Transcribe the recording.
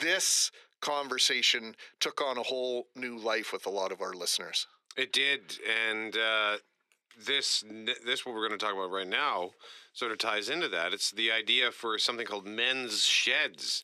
conversation took on a whole new life with a lot of our listeners. It did. And uh, this this what we're going to talk about right now. Sort of ties into that. It's the idea for something called Men's Sheds,